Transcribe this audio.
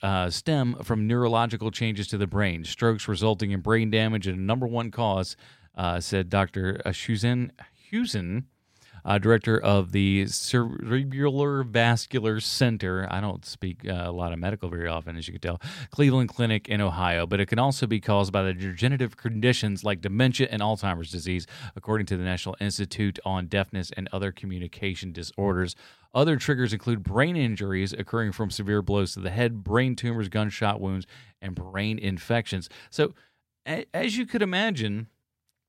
uh, stem from neurological changes to the brain strokes resulting in brain damage and a number one cause uh, said dr Husen uh, director of the Cerebular Vascular Center. I don't speak uh, a lot of medical very often, as you can tell. Cleveland Clinic in Ohio. But it can also be caused by the degenerative conditions like dementia and Alzheimer's disease, according to the National Institute on Deafness and Other Communication Disorders. Other triggers include brain injuries occurring from severe blows to the head, brain tumors, gunshot wounds, and brain infections. So, a- as you could imagine,